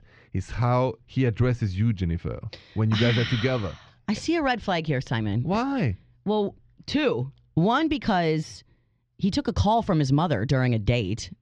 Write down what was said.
is how he addresses you, Jennifer, when you guys are together. I see a red flag here, Simon. Why? Well, two. One, because he took a call from his mother during a date.